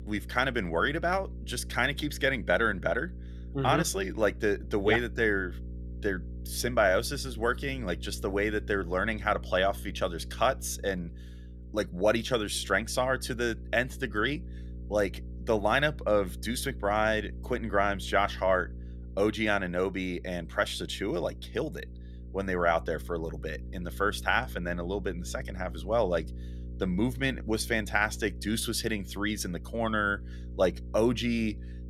we've kind of been worried about just kind of keeps getting better and better. Mm-hmm. Honestly, like the the way yeah. that their their symbiosis is working, like just the way that they're learning how to play off of each other's cuts and like what each other's strengths are to the nth degree. Like the lineup of Deuce McBride, Quentin Grimes, Josh Hart. Og Ananobi and Prescichua like killed it when they were out there for a little bit in the first half, and then a little bit in the second half as well. Like the movement was fantastic. Deuce was hitting threes in the corner. Like Og,